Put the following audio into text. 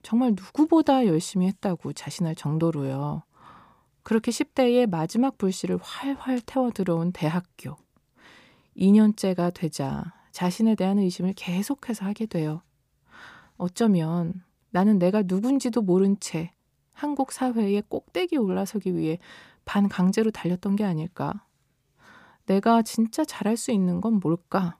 정말 누구보다 열심히 했다고 자신할 정도로요. 그렇게 10대의 마지막 불씨를 활활 태워 들어온 대학교 2년째가 되자 자신에 대한 의심을 계속해서 하게 돼요. 어쩌면 나는 내가 누군지도 모른 채 한국 사회의 꼭대기 올라서기 위해 반 강제로 달렸던 게 아닐까? 내가 진짜 잘할 수 있는 건 뭘까?